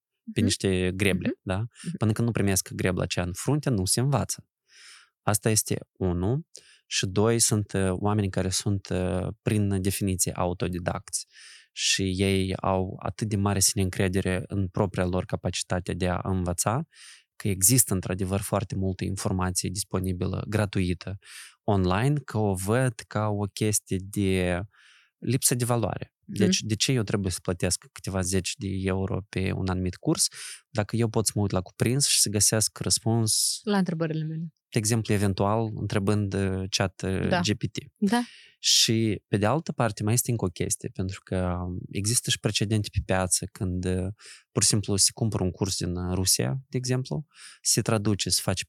pe niște greble, mm-hmm. Da? Mm-hmm. Până când nu primesc grebla cea în frunte, nu se învață. Asta este unul. și doi sunt oamenii care sunt prin definiție autodidacți și ei au atât de mare sine încredere în propria lor capacitate de a învăța, că există într-adevăr foarte multă informație disponibilă, gratuită, online, că o văd ca o chestie de lipsă de valoare. Deci, mm. de ce eu trebuie să plătesc câteva zeci de euro pe un anumit curs, dacă eu pot să mă uit la cuprins și să găsească răspuns? La întrebările mele. De exemplu, eventual, întrebând chat da. GPT. Da. Și, pe de altă parte, mai este încă o chestie, pentru că există și precedente pe piață când pur și simplu se cumpără un curs din Rusia, de exemplu, se traduce, se face